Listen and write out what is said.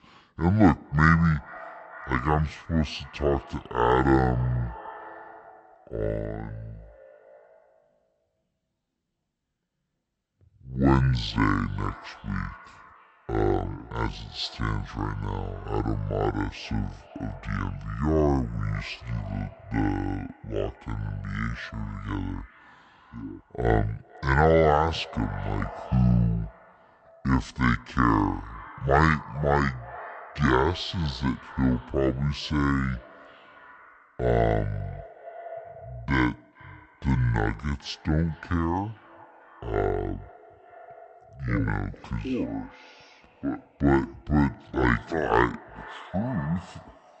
And look, maybe like I'm supposed to talk to Adam on Wednesday next week um okay. as it stands right now Adam a of of DMVR we used to do the the locked in NBA show together yeah. um and I'll ask him like who if they care my my guess is that he'll probably say um that the Nuggets don't care uh you well, know cuz of course but but, but like i the truth